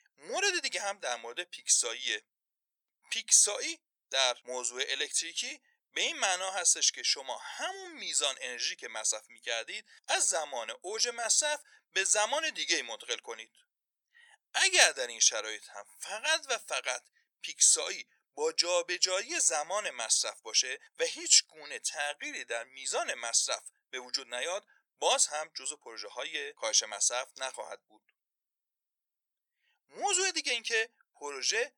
مورد دیگه هم در مورد پیکساییه پیکسایی در موضوع الکتریکی به این معنا هستش که شما همون میزان انرژی که مصرف می کردید از زمان اوج مصرف به زمان دیگه منتقل کنید اگر در این شرایط هم فقط و فقط پیکسایی با جابجایی زمان مصرف باشه و هیچ گونه تغییری در میزان مصرف به وجود نیاد باز هم جزو پروژه های کاهش مصرف نخواهد بود موضوع دیگه اینکه پروژه